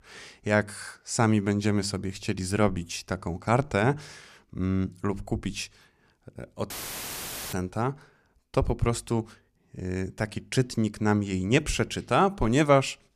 Jak sami będziemy sobie chcieli zrobić taką kartę y, lub kupić od producenta, to po prostu y, taki czytnik nam jej nie przeczyta, ponieważ